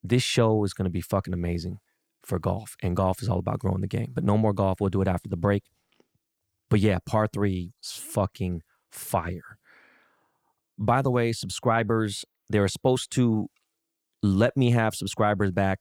This show is gonna be fucking amazing for golf, and golf is all about growing the game. But no more golf, we'll do it after the break. But yeah, part three is fucking fire. By the way, subscribers, they're supposed to let me have subscribers back